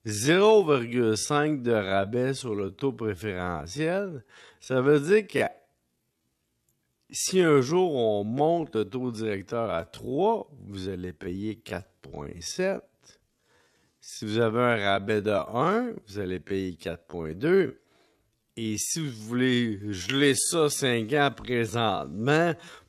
0,5 de rabais sur le taux préférentiel, ça veut dire que si un jour on monte le taux directeur à 3, vous allez payer 4,7. Si vous avez un rabais de 1, vous allez payer 4,2. Et si vous voulez geler ça 5 ans présentement